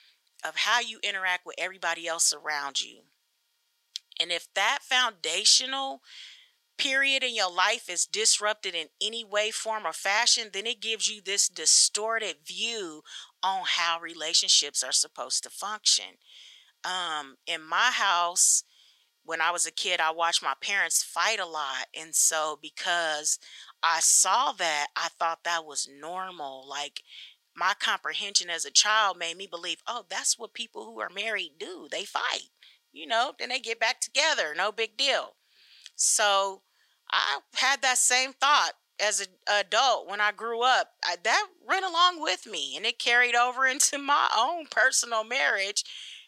of how you interact with everybody else around you and if that foundational Period in your life is disrupted in any way, form, or fashion, then it gives you this distorted view on how relationships are supposed to function. Um, in my house, when I was a kid, I watched my parents fight a lot. And so, because I saw that, I thought that was normal. Like my comprehension as a child made me believe, oh, that's what people who are married do. They fight, you know, then they get back together, no big deal. So, I had that same thought as an adult when I grew up. That ran along with me and it carried over into my own personal marriage,